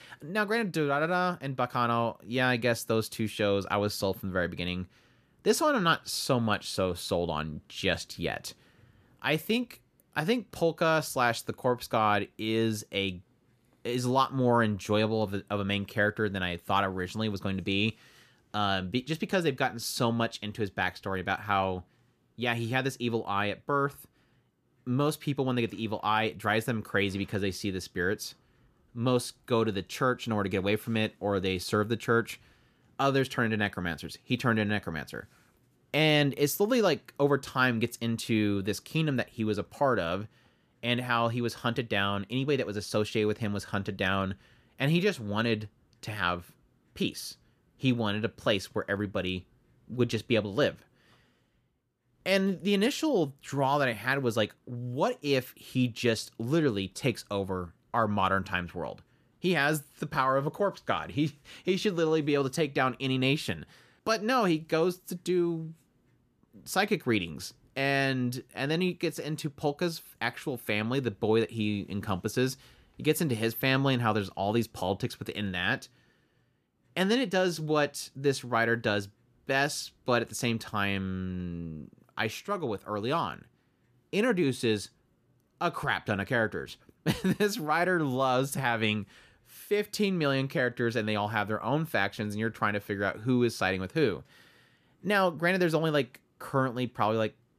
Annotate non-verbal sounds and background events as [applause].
now granted Da-da-da-da and Bacano, yeah i guess those two shows i was sold from the very beginning this one i'm not so much so sold on just yet i think i think polka slash the corpse god is a is a lot more enjoyable of a, of a main character than i thought originally was going to be. Uh, be just because they've gotten so much into his backstory about how yeah he had this evil eye at birth most people when they get the evil eye it drives them crazy because they see the spirits most go to the church in order to get away from it or they serve the church others turn into necromancers he turned into a necromancer and it slowly like over time gets into this kingdom that he was a part of, and how he was hunted down, anybody that was associated with him was hunted down, and he just wanted to have peace. He wanted a place where everybody would just be able to live. And the initial draw that I had was like, what if he just literally takes over our modern times world? He has the power of a corpse god. He he should literally be able to take down any nation but no he goes to do psychic readings and and then he gets into polka's actual family the boy that he encompasses he gets into his family and how there's all these politics within that and then it does what this writer does best but at the same time i struggle with early on introduces a crap ton of characters [laughs] this writer loves having Fifteen million characters, and they all have their own factions, and you're trying to figure out who is siding with who. Now, granted, there's only like currently probably like